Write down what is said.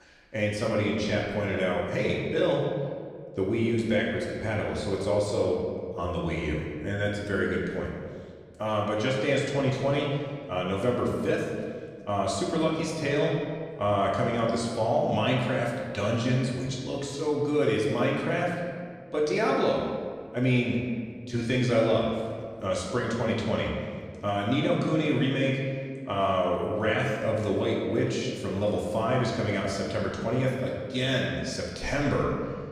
And somebody in chat pointed out, hey, Bill, the Wii U is backwards compatible. So it's also on the Wii U. And that's a very good point. Uh, but Just Dance 2020, uh, November 5th, uh, Super Lucky's Tale. Uh, coming out this fall, Minecraft Dungeons, which looks so good. It's Minecraft, but Diablo. I mean, two things I love. Uh, spring 2020. Uh, Nino Kuni Remake, uh, Wrath of the White Witch from Level 5 is coming out September 20th. Again, September.